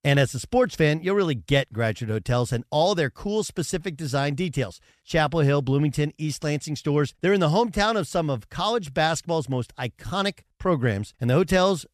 And as a sports fan, you'll really get Graduate Hotels and all their cool, specific design details. Chapel Hill, Bloomington, East Lansing stores. They're in the hometown of some of college basketball's most iconic programs. And the hotels